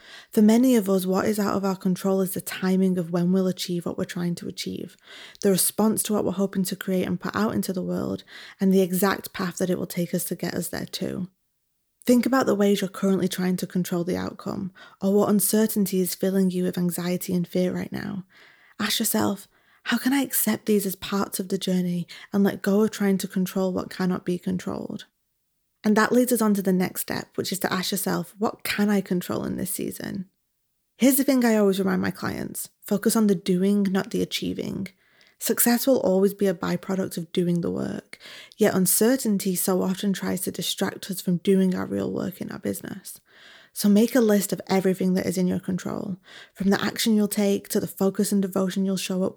For many of us, what is out of our control is the timing of when we'll achieve what we're trying to achieve, the response to what we're hoping to create and put out into the world, and the exact path that it will take us to get us there too. Think about the ways you're currently trying to control the outcome, or what uncertainty is filling you with anxiety and fear right now. Ask yourself, how can I accept these as parts of the journey and let go of trying to control what cannot be controlled? And that leads us on to the next step, which is to ask yourself, what can I control in this season? Here's the thing I always remind my clients focus on the doing, not the achieving. Success will always be a byproduct of doing the work, yet uncertainty so often tries to distract us from doing our real work in our business. So make a list of everything that is in your control, from the action you'll take, to the focus and devotion you'll show up